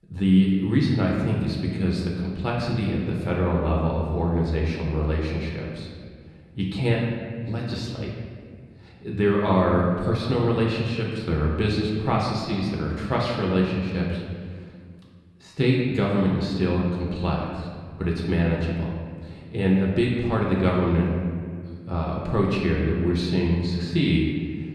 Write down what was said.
The reason I think is because the complexity at the federal level of organizational relationships, you can't legislate. There are personal relationships, there are business processes, there are trust relationships. State government is still complex, but it's manageable. And a big part of the government uh, approach here that we're seeing succeed